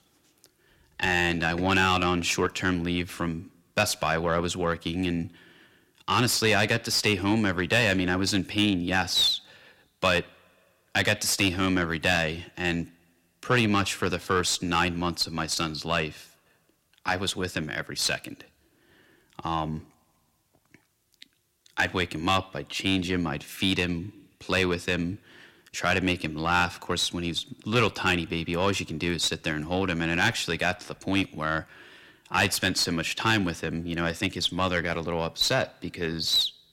And I went out on short term leave from Best Buy where I was working. And honestly, I got to stay home every day. I mean, I was in pain, yes, but I got to stay home every day. And pretty much for the first nine months of my son's life, I was with him every second. Um, I'd wake him up, I'd change him, I'd feed him, play with him, try to make him laugh. Of course, when he was a little tiny baby, all you can do is sit there and hold him. And it actually got to the point where I'd spent so much time with him. You know, I think his mother got a little upset because,